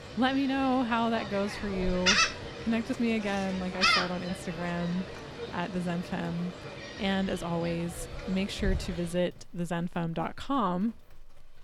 let me know how that goes for you. Connect with me again, like I said, on Instagram at the Zenfem. And as always, make sure to visit theZenfem.com